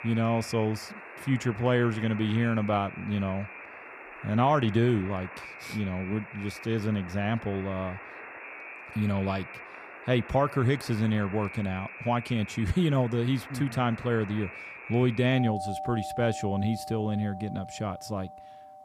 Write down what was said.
you know so future players are going to be hearing about you know and i already do like you know we're just as an example uh, you know like Hey, Parker Hicks is in here working out. Why can't you? You know, the, he's two-time Player of the Year. Lloyd Daniels is pretty special, and he's still in here getting up shots. Like